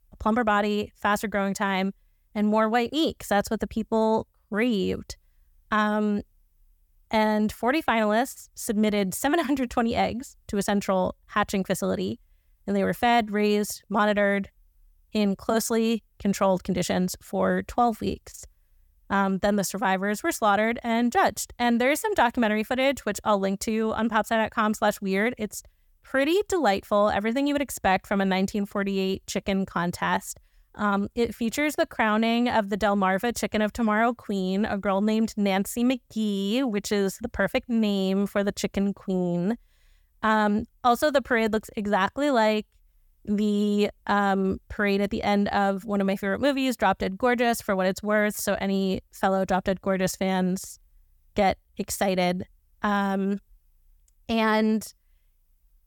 a plumper body faster growing time and more white meat that's what the people craved um, and 40 finalists submitted 720 eggs to a central hatching facility and they were fed raised monitored in closely controlled conditions for 12 weeks um, then the survivors were slaughtered and judged. And there's some documentary footage, which I'll link to on slash weird. It's pretty delightful, everything you would expect from a 1948 chicken contest. Um, it features the crowning of the Delmarva Chicken of Tomorrow Queen, a girl named Nancy McGee, which is the perfect name for the Chicken Queen. Um, also, the parade looks exactly like. The um, parade at the end of one of my favorite movies, Drop Dead Gorgeous, for what it's worth. So, any fellow Drop Dead Gorgeous fans get excited. Um, and